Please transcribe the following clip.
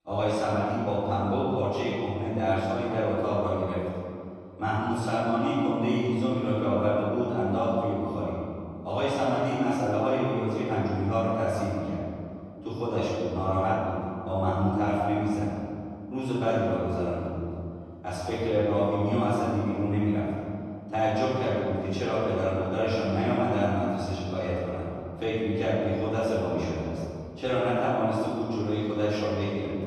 آقای سمدی با پنبه و پارچه کهنه درس در اتاق را گرفت. محمود سلمانی کنده هیزومی را که آورده بود انداخت توی بخاری. آقای سمدی مسئله های ریاضی پنجمی ها را تصحیح می کرد. تو خودش بود، ناراحت بود، با محمود حرف نمی زد. روز بدی را گذرانده بود. از فکر ابراهیمی و اسدی بیرون نمی رفت. تعجب کرده بود که چرا پدر و مادرشان نیامدهاند مدرسه شکایت کنند فکر میکرد بیخود عصبانی شده است چرا نتوانسته بود جلوی خودش را بگیرد